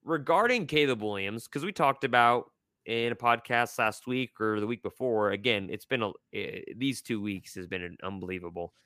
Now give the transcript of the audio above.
regarding Caleb Williams, because we talked about in a podcast last week or the week before, again, it's been a it, these two weeks has been an unbelievable.